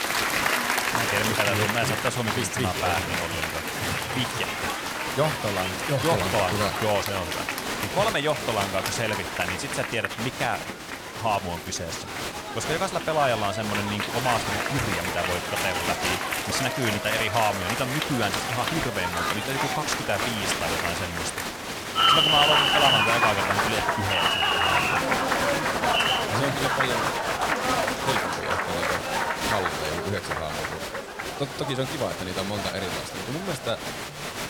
mä en tiedä mikä tässä su- on, mä en saa vi- vi- vi- vi- vi- vi- päähän on. ollenkaan, vihjettä. Johtolanka. Johtolanka. Johtolanka, hyvä. Joo, se on hyvä. Niin kolme johtolankaa kun selvittää, niin sit sä tiedät, mikä haamu on kyseessä. Koska jokaisella pelaajalla on semmoinen niin oma kirja, mitä voi katella läpi, missä näkyy niitä eri haamuja. Niitä on nykyään siis ihan hirveän monta. Niitä on joku 25 tai jotain semmoista. Silloin kun mä aloitin pelaamaan tätä ekaa kertaa, niin tuli ehkä yhdeksän niitä haamuja. Aa, se on mm. kyllä paljon helpompi ehkä niin kuin hallita joku yhdeksän haamua. Kun... Toki se on kiva, että niitä on monta erilaista, mutta mun mielestä...